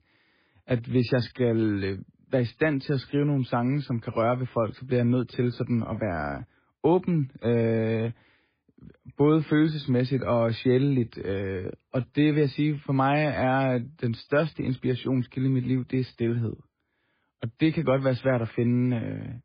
at hvis jeg skal være i stand til at skrive nogle sange, som kan røre ved folk, så bliver jeg nødt til sådan at være åben. Øh, Både følelsesmæssigt og sjældent. Og det vil jeg sige, for mig er den største inspirationskilde i mit liv, det er stillhed. Og det kan godt være svært at finde